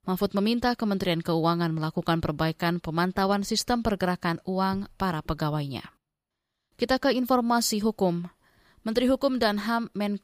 Mahfud meminta Kementerian Keuangan melakukan perbaikan pemantauan sistem pergerakan uang para pegawainya. Kita ke informasi hukum. Menteri Hukum dan HAM